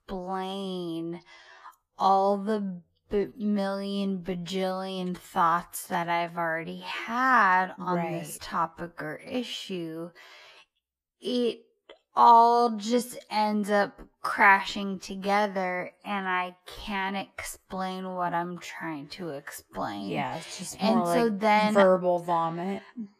all the b- million bajillion thoughts that i've already had on right. this topic or issue it all just ends up crashing together and i can't explain what i'm trying to explain Yeah. It's just more and like so then verbal vomit